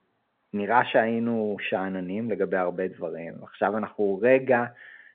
נראה שהיינו שאננים לגבי הרבה דברים, עכשיו אנחנו רגע